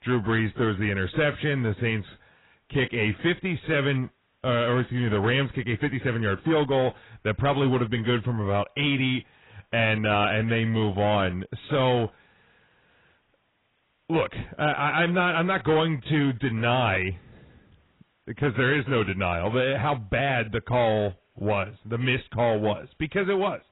Drew Brees throws the interception. The Saints kick a 57 uh, or excuse me the Rams kick a 57 yard field goal that probably would have been good from about 80. And, uh, and they move on, so look I- i'm not I'm not going to deny because there is no denial the, how bad the call was the missed call was because it was